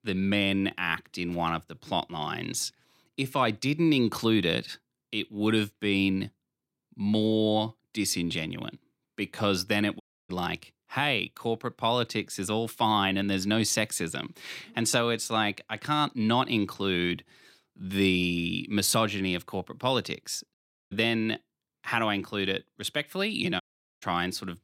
the men act in one of the plot lines. If I didn't include it, it would have been more disingenuous because then it would like, hey, corporate politics is all fine and there's no sexism. And so it's like, I can't not include. The misogyny of corporate politics. then, how do I include it respectfully? You know, try and sort of